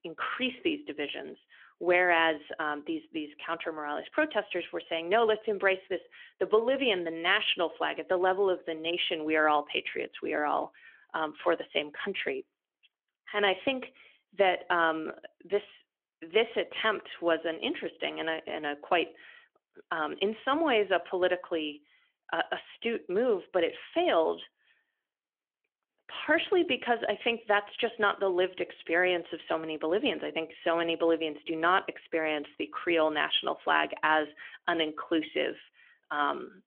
increase these divisions. Whereas um, these, these counter Morales protesters were saying, no, let's embrace this, the Bolivian, the national flag at the level of the nation. We are all patriots. We are all um, for the same country. And I think that um, this, this attempt was an interesting and a, and a quite, um, in some ways, a politically uh, astute move, but it failed. Partially because I think that's just not the lived experience of so many Bolivians. I think so many Bolivians do not experience the Creole national flag as an inclusive um